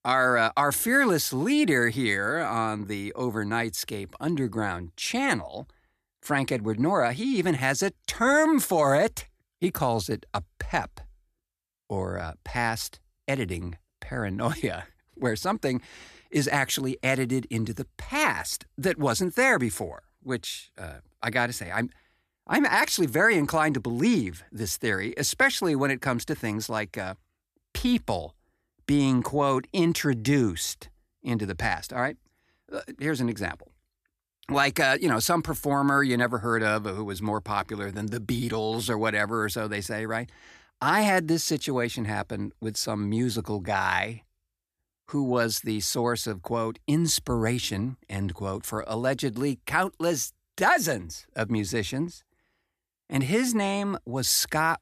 Our, uh, our fearless leader here on the Overnightscape Underground channel, Frank Edward Nora, he even has a term for it. He calls it a pep or a uh, past editing paranoia, where something is actually edited into the past that wasn't there before, which. Uh, I got to say, I'm, I'm actually very inclined to believe this theory, especially when it comes to things like uh, people being quote introduced into the past. All right, uh, here's an example, like uh, you know, some performer you never heard of who was more popular than the Beatles or whatever, or so they say. Right, I had this situation happen with some musical guy who was the source of quote inspiration end quote for allegedly countless. Dozens of musicians, and his name was Scott